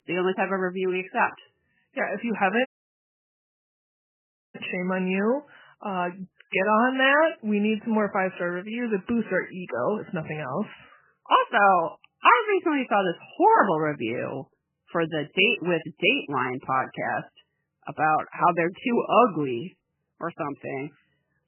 the only type of review we accept yeah if you haven't shame on you uh, get on that we need some more five star reviews it boosts our ego if nothing else also i recently saw this horrible review for the date with dateline podcast about how they're too ugly or something